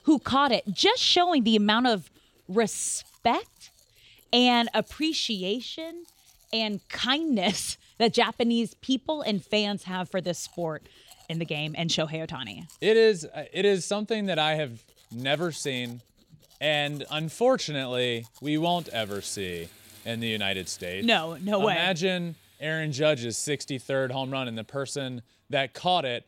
who caught it, just showing the amount of respect and appreciation. And kindness that Japanese people and fans have for this sport in the game and Shohei Otani. It is, it is something that I have never seen. And unfortunately, we won't ever see in the United States. No, no way. Imagine Aaron Judge's 63rd home run and the person that caught it